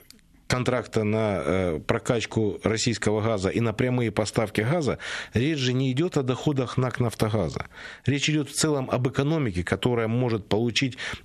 контракта на прокачку российского газа и на прямые поставки газа, речь же не идет о доходах на «Нафтогаза». Речь идет в целом об экономике, которая может получить